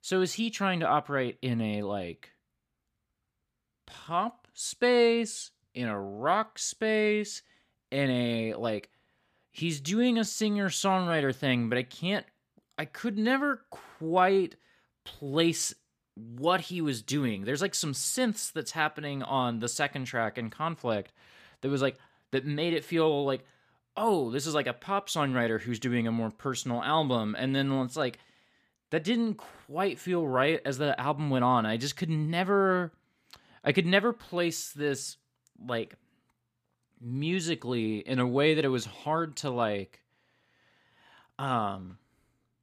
so is he trying to operate in a like pop space? In a rock space, in a like, he's doing a singer songwriter thing, but I can't, I could never quite place what he was doing. There's like some synths that's happening on the second track in Conflict that was like, that made it feel like, oh, this is like a pop songwriter who's doing a more personal album. And then it's like, that didn't quite feel right as the album went on. I just could never, I could never place this like musically in a way that it was hard to like um